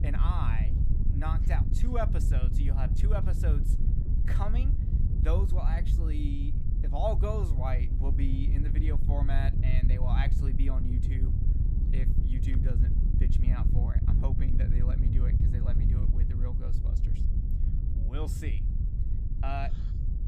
and I. Knocked out two episodes. You'll have two episodes coming. Those will actually, if all goes right, will be in the video format, and they will actually be on YouTube. If YouTube doesn't bitch me out for it, I'm hoping that they let me do it because they let me do it with the real Ghostbusters. We'll see. Uh,